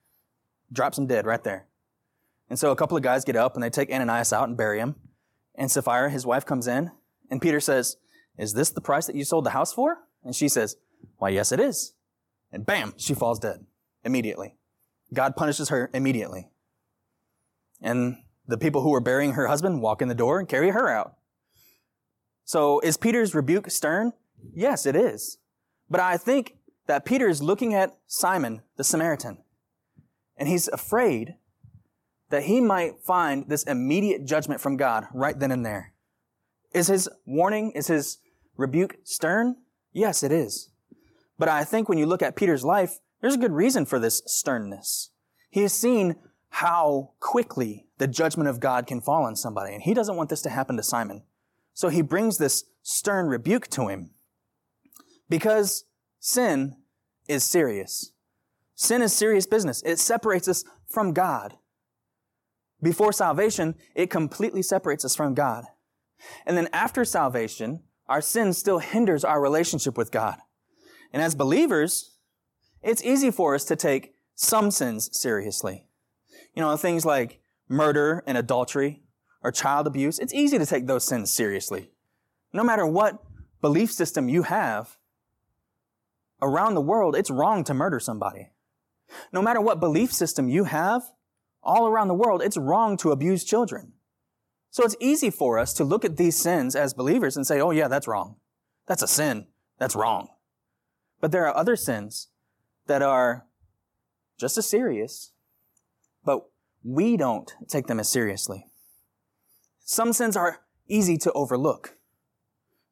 Drops him dead right there. And so a couple of guys get up and they take Ananias out and bury him. And Sapphira, his wife, comes in. And Peter says, is this the price that you sold the house for? And she says, why, yes, it is. And bam, she falls dead immediately. God punishes her immediately. And the people who were burying her husband walk in the door and carry her out. So is Peter's rebuke stern? Yes, it is. But I think that Peter is looking at Simon, the Samaritan, and he's afraid that he might find this immediate judgment from God right then and there. Is his warning, is his rebuke stern? Yes, it is. But I think when you look at Peter's life, there's a good reason for this sternness. He has seen how quickly the judgment of God can fall on somebody, and he doesn't want this to happen to Simon. So he brings this stern rebuke to him because Sin is serious. Sin is serious business. It separates us from God. Before salvation, it completely separates us from God. And then after salvation, our sin still hinders our relationship with God. And as believers, it's easy for us to take some sins seriously. You know, things like murder and adultery or child abuse. It's easy to take those sins seriously. No matter what belief system you have, Around the world, it's wrong to murder somebody. No matter what belief system you have, all around the world, it's wrong to abuse children. So it's easy for us to look at these sins as believers and say, oh yeah, that's wrong. That's a sin. That's wrong. But there are other sins that are just as serious, but we don't take them as seriously. Some sins are easy to overlook,